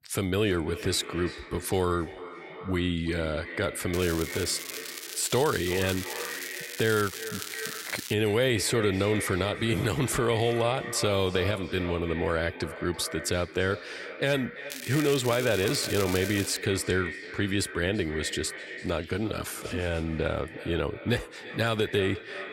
familiar with this group before we uh, got familiar with this story. And they're in a way sort of known for not being known for a whole lot so they haven't been one of the more active groups that's out there and who knows why that is you know maybe it's cuz their previous branding was just not good enough and uh, you know n- now that they